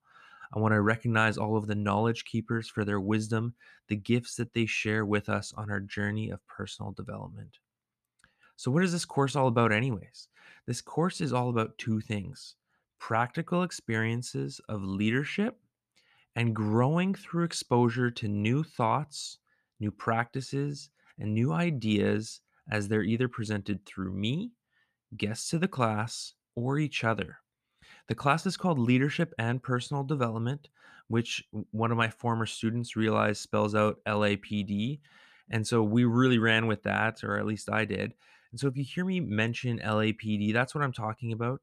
I want to recognize all of the knowledge keepers for their wisdom, the gifts that they share with us on our journey of personal development. So, what is this course all about, anyways? This course is all about two things practical experiences of leadership and growing through exposure to new thoughts, new practices, and new ideas as they're either presented through me, guests to the class, or each other. The class is called Leadership and Personal Development, which one of my former students realized spells out LAPD. And so we really ran with that, or at least I did and so if you hear me mention lapd that's what i'm talking about